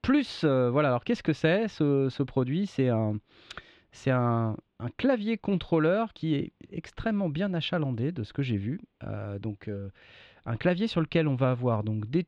Plus. Euh, voilà, alors qu'est-ce que c'est ce, ce produit C'est un. C'est un un clavier contrôleur qui est extrêmement bien achalandé de ce que j'ai vu. Euh, donc euh, un clavier sur lequel on va avoir donc des